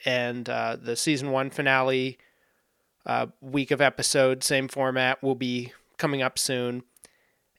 and uh, the season one finale, uh, week of episode, same format, will be coming up soon.